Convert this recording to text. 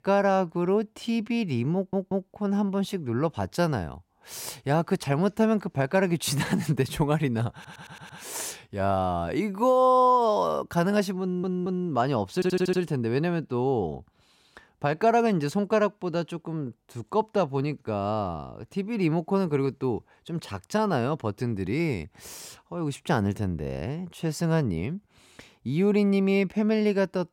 TV 리모콘 한 번씩 눌러봤잖아요. 야그 잘못하면 그 발가락이 쥐나는데 종아리나. 야 이거 가능하신 분 많이 없을 텐데 왜냐면또 발가락은 이제 손가락보다 조금 두껍다 보니까 TV 리모컨은 그리고 또좀 작잖아요, 버튼들이. 어이고 쉽지 않을 텐데. 최승아 님. 이유리 님이 패밀리가